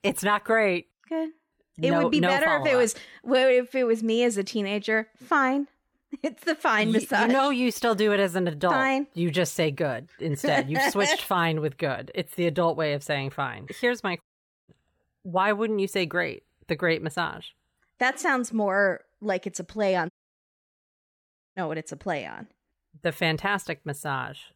it's not great good no, it would be no better follow-up. if it was if it was me as a teenager fine it's the fine you, massage. You know, you still do it as an adult. Fine. You just say good instead. You switched fine with good. It's the adult way of saying fine. Here's my question: Why wouldn't you say great? The great massage. That sounds more like it's a play on know what it's a play on. The fantastic massage.